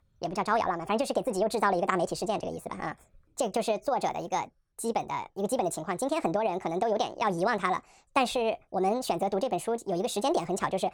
也不叫招摇浪漫，反正就是给自己又制造了一个大媒体事件，这个意思吧？啊、嗯，这就是作者的一个。基本的一个基本的情况，今天很多人可能都有点要遗忘它了。但是我们选择读这本书有一个时间点很巧，就是